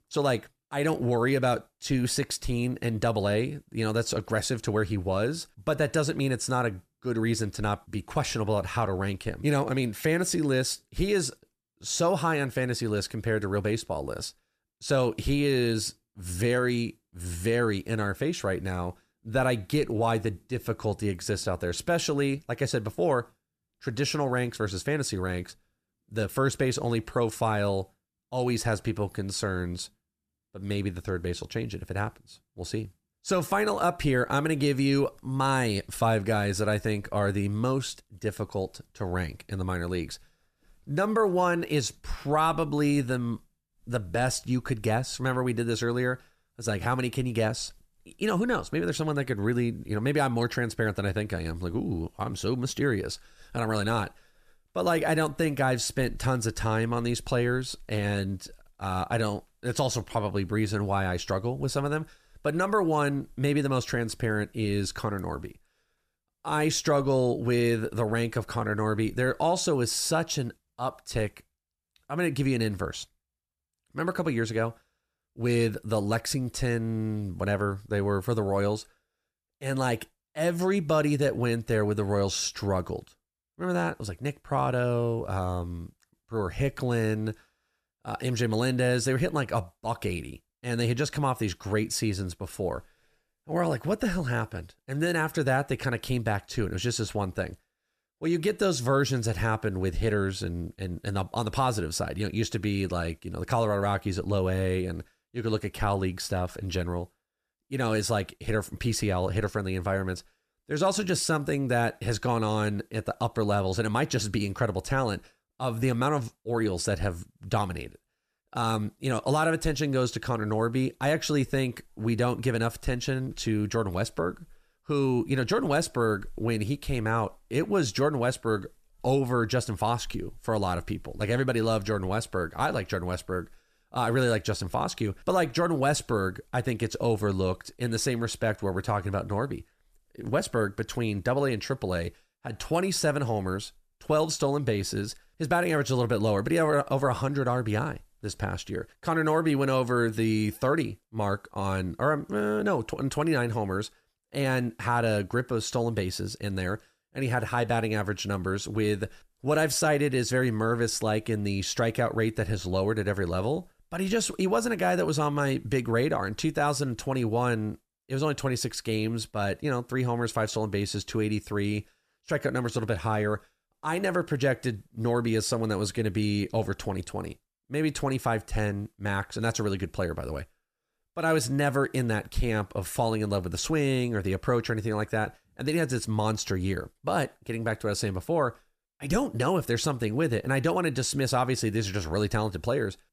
So, like, I don't worry about 216 and double A. You know, that's aggressive to where he was, but that doesn't mean it's not a good reason to not be questionable about how to rank him. You know, I mean, fantasy list, he is. So high on fantasy lists compared to real baseball lists. So he is very, very in our face right now that I get why the difficulty exists out there, especially, like I said before, traditional ranks versus fantasy ranks. The first base only profile always has people concerns, but maybe the third base will change it if it happens. We'll see. So, final up here, I'm going to give you my five guys that I think are the most difficult to rank in the minor leagues. Number one is probably the, the best you could guess. Remember we did this earlier. It's like, how many can you guess? You know, who knows? Maybe there's someone that could really, you know, maybe I'm more transparent than I think I am like, Ooh, I'm so mysterious and I'm really not, but like, I don't think I've spent tons of time on these players. And, uh, I don't, it's also probably reason why I struggle with some of them, but number one, maybe the most transparent is Connor Norby. I struggle with the rank of Connor Norby. There also is such an Uptick. I'm gonna give you an inverse. Remember a couple of years ago with the Lexington, whatever they were for the Royals, and like everybody that went there with the Royals struggled. Remember that? It was like Nick Prado, um, Brewer Hicklin, uh, MJ Melendez. They were hitting like a buck eighty, and they had just come off these great seasons before. And we're all like, "What the hell happened?" And then after that, they kind of came back to it it was just this one thing well you get those versions that happen with hitters and, and, and on the positive side you know it used to be like you know the colorado rockies at low a and you could look at cal league stuff in general you know it's like hitter from pcl hitter friendly environments there's also just something that has gone on at the upper levels and it might just be incredible talent of the amount of orioles that have dominated um, you know a lot of attention goes to connor norby i actually think we don't give enough attention to jordan westberg who, you know, Jordan Westberg, when he came out, it was Jordan Westberg over Justin Foscue for a lot of people. Like, everybody loved Jordan Westberg. I like Jordan Westberg. Uh, I really like Justin Foscue. But, like, Jordan Westberg, I think it's overlooked in the same respect where we're talking about Norby. Westberg, between AA and AAA, had 27 homers, 12 stolen bases. His batting average is a little bit lower, but he had over 100 RBI this past year. Connor Norby went over the 30 mark on, or uh, no, 29 homers. And had a grip of stolen bases in there, and he had high batting average numbers. With what I've cited is very Mervis-like in the strikeout rate that has lowered at every level. But he just—he wasn't a guy that was on my big radar in 2021. It was only 26 games, but you know, three homers, five stolen bases, 283 strikeout numbers, a little bit higher. I never projected Norby as someone that was going to be over 2020, maybe 25, 10 max, and that's a really good player, by the way. But I was never in that camp of falling in love with the swing or the approach or anything like that. And then he has this monster year. But getting back to what I was saying before, I don't know if there's something with it, and I don't want to dismiss. Obviously, these are just really talented players.